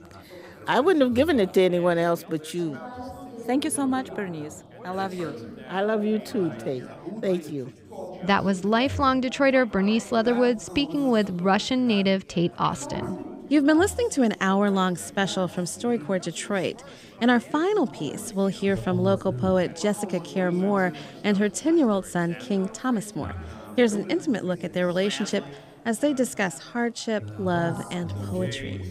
I wouldn't have given it to anyone else but you. Thank you so much, Bernice. I love you. I love you too, Tate. Thank you. That was lifelong Detroiter Bernice Leatherwood speaking with Russian native Tate Austin. You've been listening to an hour-long special from StoryCorps Detroit. and our final piece, we'll hear from local poet Jessica Care Moore and her 10-year-old son, King Thomas Moore. Here's an intimate look at their relationship as they discuss hardship, love, and poetry.